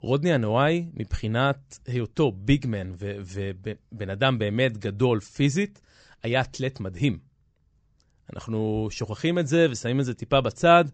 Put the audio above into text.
רודני הנוראי, מבחינת היותו ביגמן ובן ו- ו- אדם באמת גדול פיזית, היה אתלט מדהים. אנחנו שוכחים את זה ושמים את זה טיפה בצד,